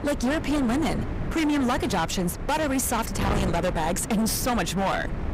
like European linen, premium luggage options, buttery soft Italian leather bags, and so much more.